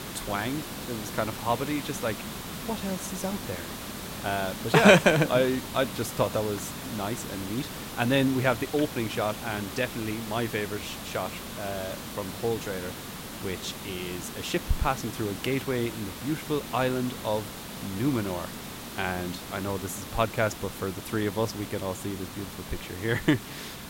twang. It was kind of hobbity, just like, what else is out there? Uh, but yeah, I, I just thought that was nice and neat. And then we have the opening shot, and definitely my favorite sh- shot uh, from the whole trailer, which is a ship passing through a gateway in the beautiful island of Numenor and i know this is a podcast but for the three of us we can all see this beautiful picture here